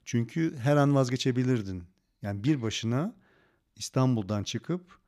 çünkü her an vazgeçebilirdin yani bir başına İstanbul'dan çıkıp